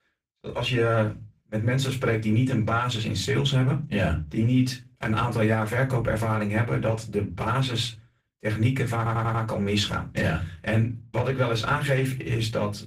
dat als je met mensen spreekt die niet een basis in sales hebben, ja. die niet een aantal jaar verkoopervaring hebben, dat de basistechnieken vaak al misgaan. Ja. En wat ik wel eens aangeef is dat